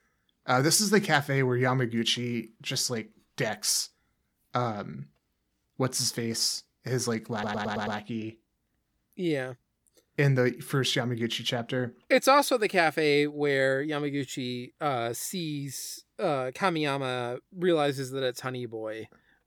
uh this is the cafe where Yamaguchi just like decks um what's his face his like lackey, yeah. In the first Yamaguchi chapter. It's also the cafe where Yamaguchi uh, sees uh, Kamiyama, realizes that it's Honey Boy,